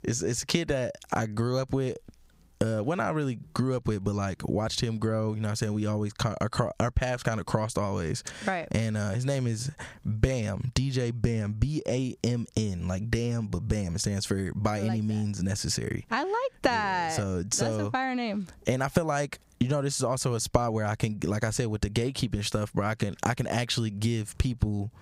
it's it's a kid that I grew up with uh when well I not really grew up with, but like watched him grow, you know what I'm saying? We always ca- our, our paths kind of crossed always. Right. And uh his name is Bam, DJ Bam, B A M N. Like damn but Bam It stands for by like any that. means necessary. I like that. Yeah, so, so that's a fire name. And I feel like you know, this is also a spot where I can like I said, with the gatekeeping stuff, bro, I can I can actually give